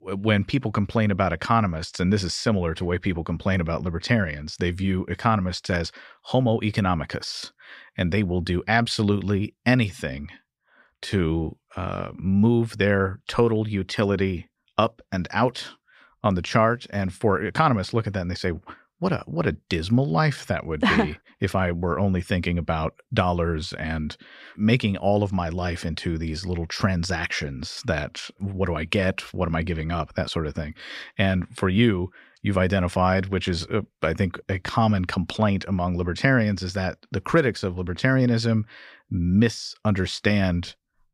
when people complain about economists, and this is similar to the way people complain about libertarians, they view economists as homo economicus and they will do absolutely anything to uh, move their total utility up and out on the chart and for economists look at that and they say what a what a dismal life that would be if i were only thinking about dollars and making all of my life into these little transactions that what do i get what am i giving up that sort of thing and for you You've identified, which is, uh, I think, a common complaint among libertarians, is that the critics of libertarianism misunderstand